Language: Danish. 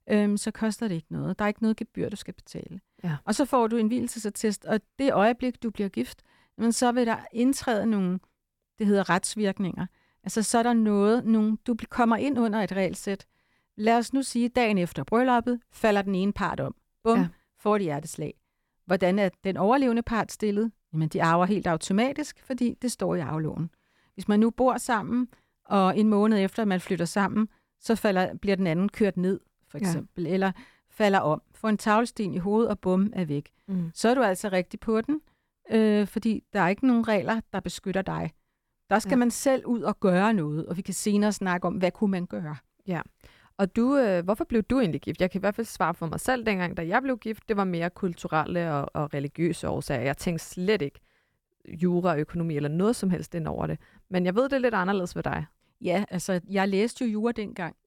Øhm, så koster det ikke noget. Der er ikke noget gebyr, du skal betale. Ja. Og så får du en hvilesesartist, og det øjeblik, du bliver gift, men så vil der indtræde nogle, det hedder retsvirkninger. Altså så er der noget, nogle, du kommer ind under et regelsæt, Lad os nu sige, at dagen efter brylluppet falder den ene part om. Bum, ja. får de hjerteslag. Hvordan er den overlevende part stillet? Jamen, de arver helt automatisk, fordi det står i arvloven. Hvis man nu bor sammen, og en måned efter, man flytter sammen, så falder, bliver den anden kørt ned, for eksempel, ja. eller falder om. Får en tavlsten i hovedet, og bum, er væk. Mm. Så er du altså rigtig på den, øh, fordi der er ikke nogen regler, der beskytter dig. Der skal ja. man selv ud og gøre noget, og vi kan senere snakke om, hvad kunne man gøre. Ja. Og du, øh, hvorfor blev du egentlig gift? Jeg kan i hvert fald svare for mig selv dengang, da jeg blev gift, det var mere kulturelle og, og religiøse årsager. Jeg tænkte slet ikke jura, økonomi eller noget som helst ind over det. Men jeg ved, det er lidt anderledes ved dig. Ja, altså jeg læste jo jura dengang,